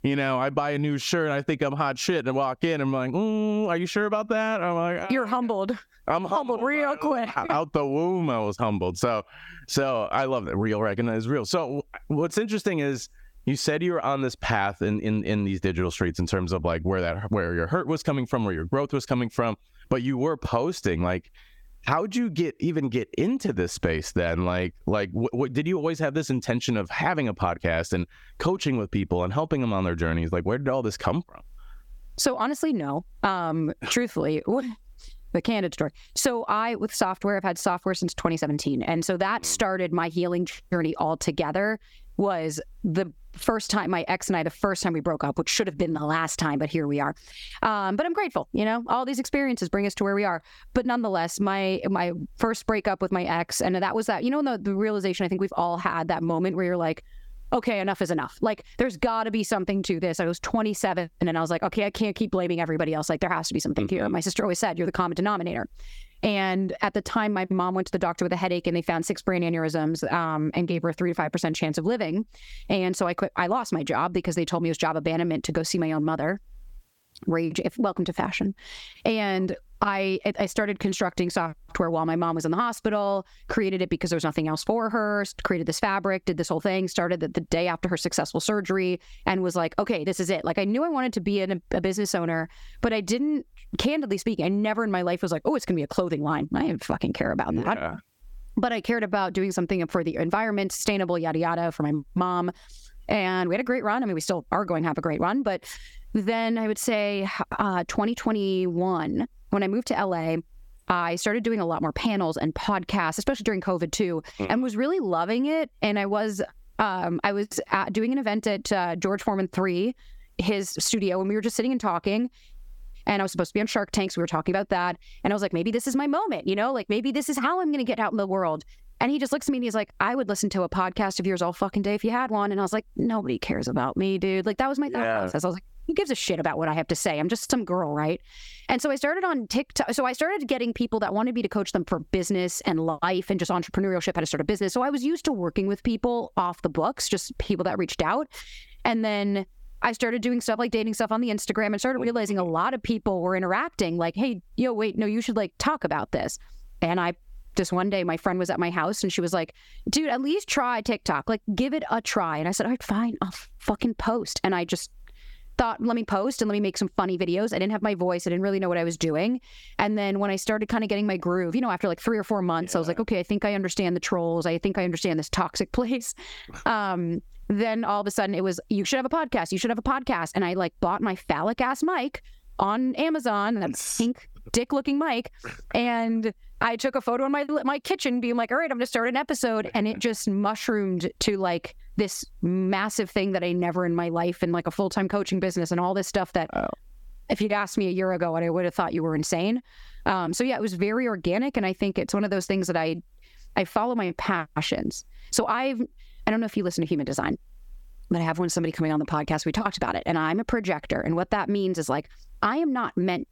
You know, I buy a new shirt, and I think I'm hot shit, and I walk in. and I'm like, mm, are you sure about that? I'm like, oh. you're humbled. I'm humbled, humbled real quick. Out the womb, I was humbled. So, so I love that. Real, recognize right? real. So, what's interesting is, you said you were on this path in in in these digital streets in terms of like where that where your hurt was coming from, where your growth was coming from. But you were posting. Like, how would you get even get into this space then? Like, like, wh- wh- did you always have this intention of having a podcast and coaching with people and helping them on their journeys? Like, where did all this come from? So honestly, no. Um, Truthfully, the candid story. So I, with software, I've had software since 2017, and so that started my healing journey altogether. Was the first time, my ex and I, the first time we broke up, which should have been the last time. But here we are. Um, but I'm grateful. You know, all these experiences bring us to where we are. But nonetheless, my my first breakup with my ex and that was that, you know, the, the realization I think we've all had that moment where you're like, OK, enough is enough. Like there's got to be something to this. I was twenty seven. And then I was like, OK, I can't keep blaming everybody else. Like there has to be something mm-hmm. here. My sister always said, you're the common denominator. And at the time, my mom went to the doctor with a headache, and they found six brain aneurysms, um, and gave her a three to five percent chance of living. And so I quit. I lost my job because they told me it was job abandonment to go see my own mother. Rage. If, welcome to fashion. And I I started constructing software while my mom was in the hospital. Created it because there there's nothing else for her. Created this fabric. Did this whole thing. Started the, the day after her successful surgery, and was like, okay, this is it. Like I knew I wanted to be an, a business owner, but I didn't. Candidly speaking, I never in my life was like, oh, it's going to be a clothing line. I didn't fucking care about that. Yeah. I don't, but I cared about doing something for the environment, sustainable, yada, yada, for my mom. And we had a great run. I mean, we still are going to have a great run. But then I would say uh, 2021, when I moved to LA, I started doing a lot more panels and podcasts, especially during COVID too, mm-hmm. and was really loving it. And I was um, I was at, doing an event at uh, George Foreman 3, his studio, and we were just sitting and talking. And I was supposed to be on Shark Tanks. So we were talking about that. And I was like, maybe this is my moment, you know? Like, maybe this is how I'm going to get out in the world. And he just looks at me and he's like, I would listen to a podcast of yours all fucking day if you had one. And I was like, nobody cares about me, dude. Like, that was my yeah. thought process. I was like, who gives a shit about what I have to say? I'm just some girl, right? And so I started on TikTok. So I started getting people that wanted me to coach them for business and life and just entrepreneurship, how to start a business. So I was used to working with people off the books, just people that reached out. And then. I started doing stuff like dating stuff on the Instagram and started realizing a lot of people were interacting like hey yo wait no you should like talk about this. And I just one day my friend was at my house and she was like, "Dude, at least try TikTok. Like give it a try." And I said, "Alright, fine. I'll fucking post." And I just thought, "Let me post and let me make some funny videos." I didn't have my voice, I didn't really know what I was doing. And then when I started kind of getting my groove, you know, after like 3 or 4 months, yeah. I was like, "Okay, I think I understand the trolls. I think I understand this toxic place." Um then all of a sudden it was you should have a podcast you should have a podcast and i like bought my phallic ass mic on amazon and that's yes. pink dick looking mic and i took a photo in my my kitchen being like all right i'm going to start an episode and it just mushroomed to like this massive thing that i never in my life in like a full time coaching business and all this stuff that oh. if you'd asked me a year ago i would have thought you were insane um, so yeah it was very organic and i think it's one of those things that i i follow my passions so i've I don't know if you listen to human design, but I have one somebody coming on the podcast. We talked about it and I'm a projector. And what that means is like I am not meant